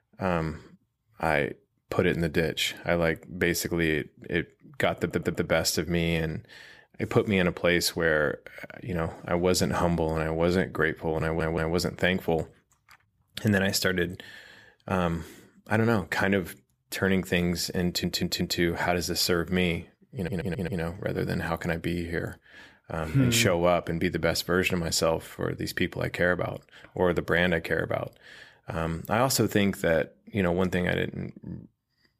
hmm. um, I put it in the ditch. I like basically it, it got the best of me, and it put me in a place where, you know, I wasn't humble and I wasn't grateful and I wasn't thankful. And then I started, um, I don't know, kind of turning things into how does this serve me? You know, rather than how can I be here um, hmm. and show up and be the best version of myself for these people I care about or the brand I care about. Um, I also think that, you know, one thing I didn't